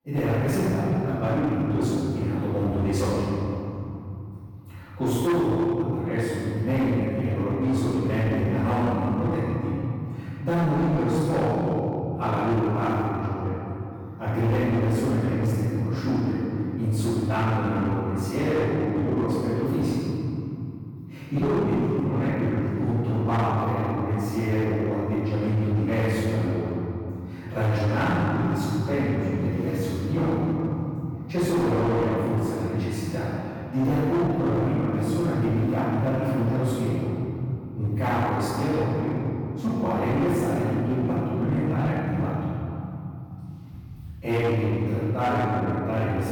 ed è rappresentata dal variopinto e sconfinato mondo dei social. Costoro, attraverso nickname che a loro avviso li rende anonimi e protetti, danno libero sfogo alla loro parte peggiore, aggredendo persone mai viste e conosciute, insultandone il loro pensiero o il loro aspetto fisico. Il loro obiettivo non è quello di controbattere ad un pensiero o atteggiamento diverso da loro, ragionando e discutendo sulle diverse opinioni. C'è solo la voglia o forse la necessità di dar contro alla prima persona che gli capita di fronte allo schermo, un capro espiatorio sul quale riversare tutto il pattume mentale accumulato. Evito di trattare o commentare gli